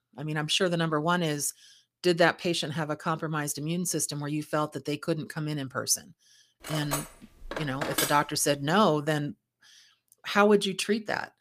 I mean, I'm sure the number one is Did that patient have a compromised immune system where you felt that they couldn't come in in person? And, you know, if the doctor said no, then how would you treat that?